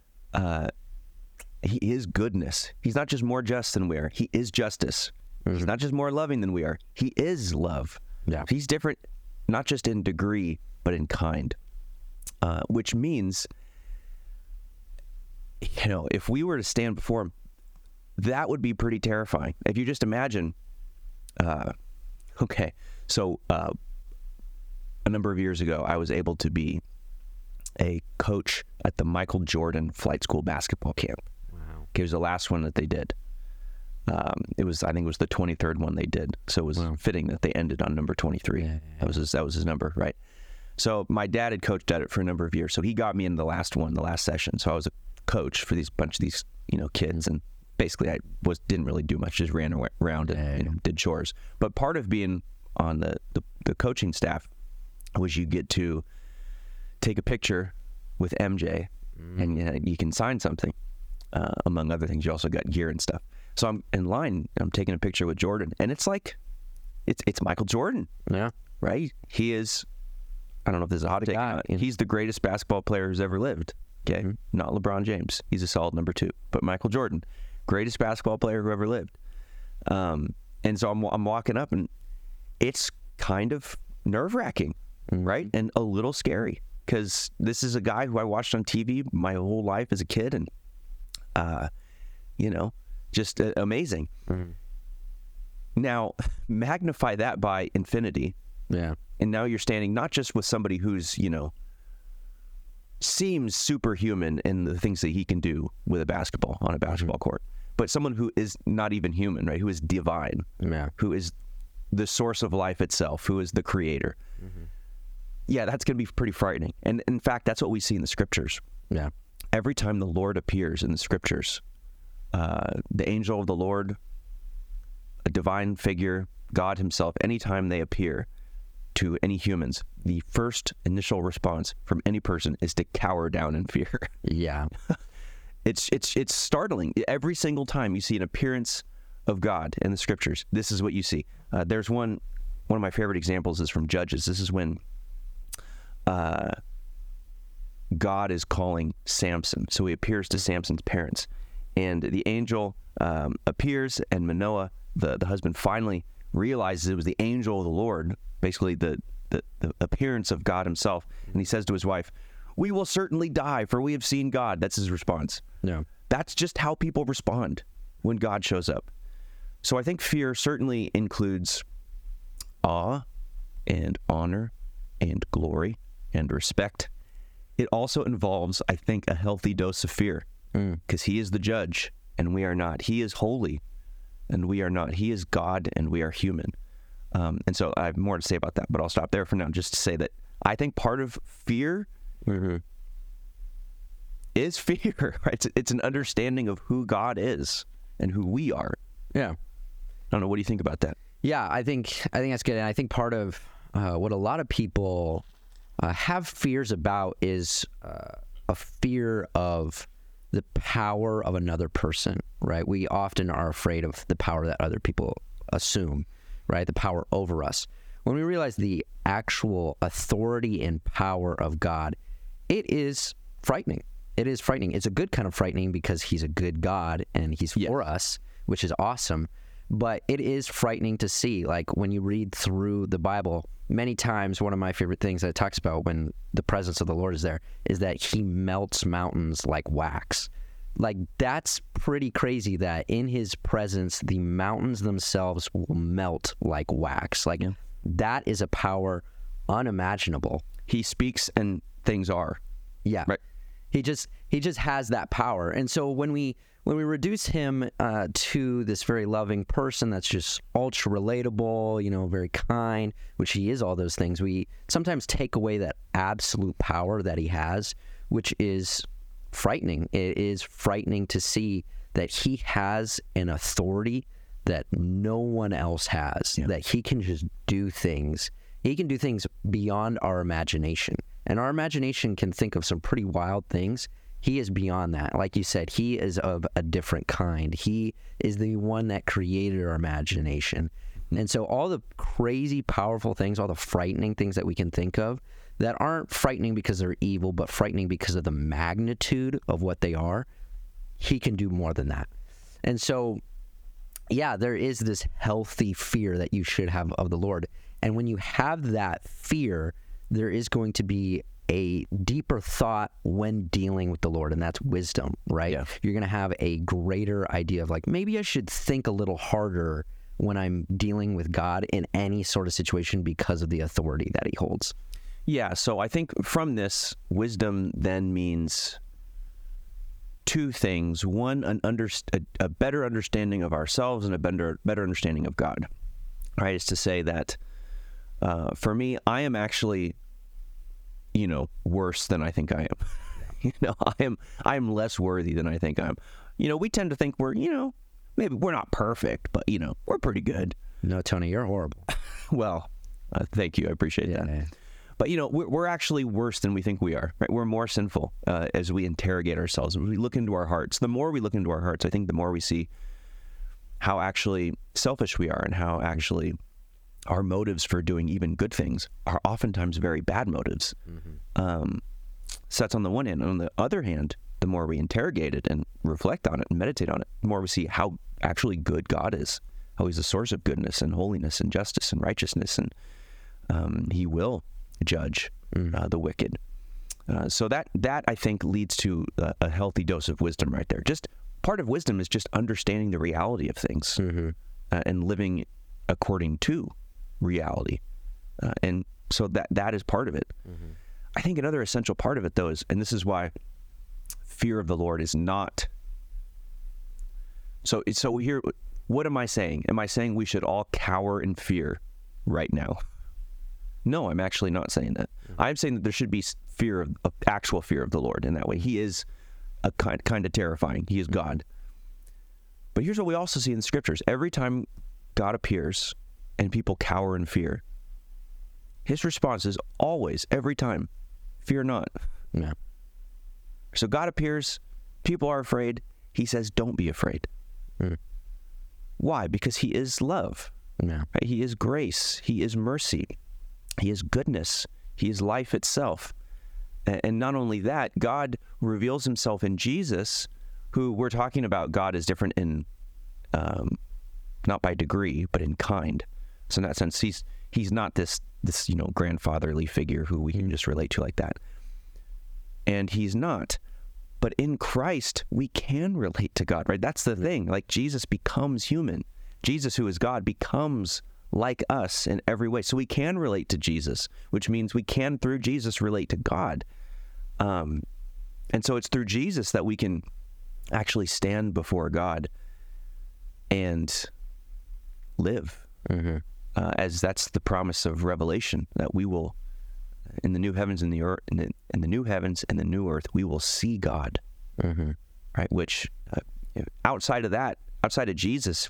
Uh, he is goodness. He's not just more just than we are. He is justice. He's mm-hmm. not just more loving than we are. He is love. Yeah. He's different, not just in degree, but in kind. Uh, which means, you know, if we were to stand before him, that would be pretty terrifying. If you just imagine, uh, okay, so uh, a number of years ago, I was able to be a coach at the Michael Jordan Flight School basketball camp. Okay, it was the last one that they did. Um, it was, I think, it was the 23rd one they did. So it was wow. fitting that they ended on number 23. Yeah. That was his, that was his number, right? So my dad had coached at it for a number of years. So he got me in the last one, the last session. So I was a coach for these bunch of these, you know, kids. Mm-hmm. And basically, I was didn't really do much. Just ran around and did chores. But part of being on the, the the coaching staff was you get to take a picture with MJ, mm-hmm. and you, you can sign something. Uh, among other things, you also got gear and stuff. So I'm in line. I'm taking a picture with Jordan, and it's like, it's it's Michael Jordan. Yeah, right. He is. I don't know if this is a hot the take. Not, he's the greatest basketball player who's ever lived. Okay, mm-hmm. not LeBron James. He's a solid number two, but Michael Jordan, greatest basketball player who ever lived. Um, and so I'm I'm walking up, and it's kind of nerve wracking, mm-hmm. right, and a little scary because this is a guy who I watched on TV my whole life as a kid and uh you know just uh, amazing mm-hmm. now magnify that by infinity yeah and now you're standing not just with somebody who's you know seems superhuman in the things that he can do with a basketball on a basketball mm-hmm. court but someone who is not even human right who is divine yeah who is the source of life itself who is the creator mm-hmm. yeah that's going to be pretty frightening and in fact that's what we see in the scriptures yeah every time the lord appears in the scriptures uh, the angel of the lord a divine figure god himself anytime they appear to any humans the first initial response from any person is to cower down in fear yeah it's it's it's startling every single time you see an appearance of god in the scriptures this is what you see uh, there's one one of my favorite examples is from judges this is when uh, God is calling Samson. So he appears to Samson's parents. And the angel um, appears, and Manoah, the, the husband, finally realizes it was the angel of the Lord, basically the, the, the appearance of God himself. And he says to his wife, We will certainly die, for we have seen God. That's his response. Yeah, That's just how people respond when God shows up. So I think fear certainly includes awe and honor and glory and respect. It also involves, I think, a healthy dose of fear, because mm. he is the judge, and we are not. He is holy, and we are not. He is God, and we are human. Um, and so, I have more to say about that, but I'll stop there for now. Just to say that I think part of fear mm-hmm. is fear. Right? It's, it's an understanding of who God is and who we are. Yeah. I don't know. What do you think about that? Yeah, I think I think that's good. And I think part of uh, what a lot of people. Uh, have fears about is uh, a fear of the power of another person, right? We often are afraid of the power that other people assume, right? The power over us. When we realize the actual authority and power of God, it is frightening. It is frightening. It's a good kind of frightening because He's a good God and He's yes. for us, which is awesome. But it is frightening to see, like when you read through the Bible many times one of my favorite things that it talks about when the presence of the lord is there is that he melts mountains like wax like that's pretty crazy that in his presence the mountains themselves will melt like wax like yeah. that is a power unimaginable he speaks and things are yeah right he just he just has that power and so when we when we reduce him uh, to this very loving person that's just ultra relatable you know very kind which he is all those things we sometimes take away that absolute power that he has which is frightening it is frightening to see that he has an authority that no one else has yeah. that he can just do things he can do things beyond our imagination and our imagination can think of some pretty wild things he is beyond that like you said he is of a different kind he is the one that created our imagination and so all the Crazy powerful things, all the frightening things that we can think of that aren't frightening because they're evil, but frightening because of the magnitude of what they are, he can do more than that. And so, yeah, there is this healthy fear that you should have of the Lord. And when you have that fear, there is going to be a deeper thought when dealing with the Lord, and that's wisdom, right? Yeah. You're going to have a greater idea of like, maybe I should think a little harder. When I'm dealing with God in any sort of situation, because of the authority that He holds. Yeah, so I think from this wisdom then means two things: one, an underst- a, a better understanding of ourselves and a better, better understanding of God. Right, It's to say that uh, for me, I am actually, you know, worse than I think I am. you know, I am I am less worthy than I think I am. You know, we tend to think we're you know. Hey, we're not perfect, but you know, we're pretty good. No, Tony, you're horrible. well, uh, thank you. I appreciate yeah, that. Man. But you know, we're, we're actually worse than we think we are, right? We're more sinful uh, as we interrogate ourselves, when we look into our hearts. The more we look into our hearts, I think the more we see how actually selfish we are and how actually our motives for doing even good things are oftentimes very bad motives. Mm-hmm. Um so that's on the one hand. And on the other hand, the more we interrogate it and reflect on it and meditate on it, the more we see how. Actually, good God is always oh, a source of goodness and holiness and justice and righteousness, and um, He will judge mm. uh, the wicked. Uh, so that that I think leads to a, a healthy dose of wisdom right there. Just part of wisdom is just understanding the reality of things mm-hmm. uh, and living according to reality, uh, and so that that is part of it. Mm-hmm. I think another essential part of it, though, is and this is why fear of the Lord is not. So so here, what am I saying? Am I saying we should all cower in fear right now? No, I'm actually not saying that. I'm saying that there should be fear of, of actual fear of the Lord in that way. He is a kind kind of terrifying. He is God. But here's what we also see in the scriptures. Every time God appears and people cower in fear, his response is always, every time, fear not. Yeah. So God appears, people are afraid, he says, Don't be afraid. Mm. Why? Because he is love. Yeah. He is grace. He is mercy. He is goodness. He is life itself. And not only that, God reveals himself in Jesus, who we're talking about God is different in, um, not by degree, but in kind. So in that sense, he's, he's not this this, you know, grandfatherly figure who we mm. can just relate to like that. And he's not. But in Christ we can relate to God, right? That's the thing. Like Jesus becomes human, Jesus who is God becomes like us in every way. So we can relate to Jesus, which means we can through Jesus relate to God. Um, and so it's through Jesus that we can actually stand before God and live, mm-hmm. uh, as that's the promise of Revelation that we will in the new heavens and the earth. In the, and the new heavens and the new earth, we will see God, mm-hmm. right? Which, uh, outside of that, outside of Jesus,